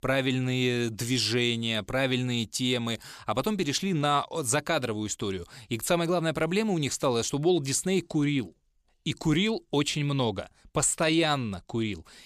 правильные движения, правильные темы. А потом перешли на закадровую историю. И самая главная проблема у них стала, что Болл Дисней курил. И курил очень много. Постоянно курил.